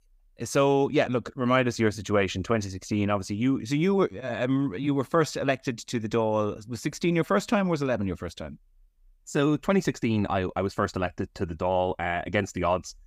so yeah, look, remind us of your situation. 2016, obviously you. So you were um, you were first elected to the doll. Was sixteen your first time, or was eleven your first time? So 2016, I, I was first elected to the Dáil uh, against the odds.